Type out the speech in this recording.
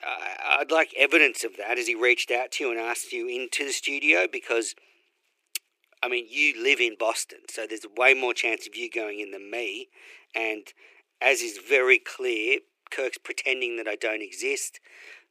uh, I'd like evidence of that as he reached out to you and asked you into the studio because, I mean, you live in Boston, so there's way more chance of you going in than me. And as is very clear, Kirk's pretending that I don't exist.